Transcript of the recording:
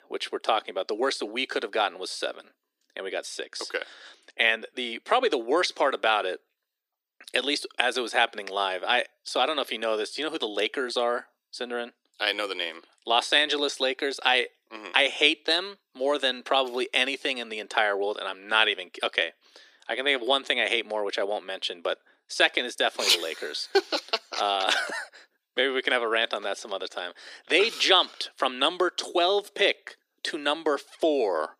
which we're talking about, the worst that we could have gotten was seven. And we got six. Okay. And the probably the worst part about it, at least as it was happening live, I so I don't know if you know this. Do you know who the Lakers are, Cinderin? I know the name. Los Angeles Lakers. I mm-hmm. I hate them more than probably anything in the entire world, and I'm not even okay. I can think of one thing I hate more, which I won't mention. But second is definitely the Lakers. uh, maybe we can have a rant on that some other time. They jumped from number twelve pick to number four.